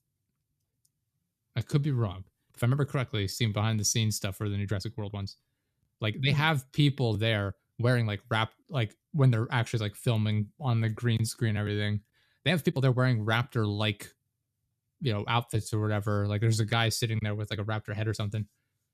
I could be wrong. If I remember correctly, seeing behind the scenes stuff for the new Jurassic World ones. Like they have people there wearing like rap like when they're actually like filming on the green screen, everything. They have people there wearing raptor like you know outfits or whatever. Like there's a guy sitting there with like a raptor head or something.